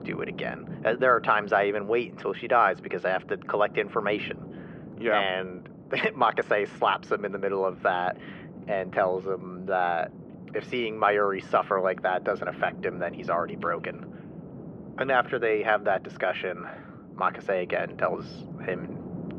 do it again. There are times I even wait until she dies because I have to collect information. Yeah. And Makase slaps him in the middle of that and tells him that if seeing Mayuri suffer like that doesn't affect him, then he's already broken. And after they have that discussion, Makase again tells him